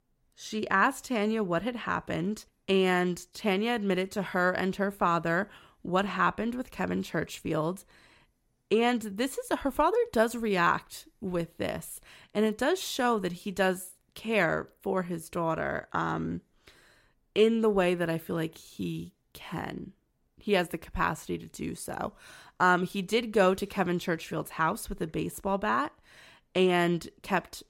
She asked Tanya what had happened, and Tanya admitted to her and her father what happened with Kevin Churchfield. And this is her father does react with this, and it does show that he does care for his daughter um, in the way that I feel like he can. He has the capacity to do so. Um, he did go to Kevin Churchfield's house with a baseball bat and kept